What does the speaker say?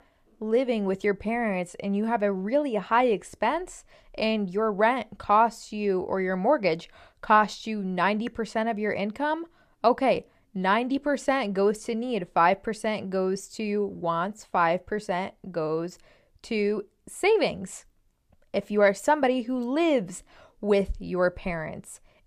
living with your parents and you have a really high expense and your rent costs you or your mortgage costs you 90% of your income, okay, 90% goes to need, 5% goes to wants, 5% goes to savings. If you are somebody who lives with your parents